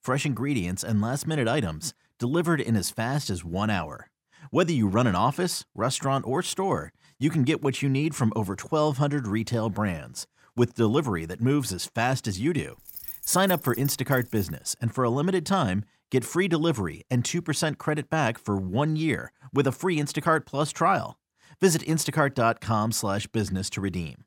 fresh ingredients, and last minute items delivered in as fast as one hour. Whether you run an office, restaurant, or store, you can get what you need from over 1,200 retail brands with delivery that moves as fast as you do. Sign up for Instacart Business and for a limited time, Get free delivery and 2% credit back for 1 year with a free Instacart Plus trial. Visit instacart.com/business to redeem.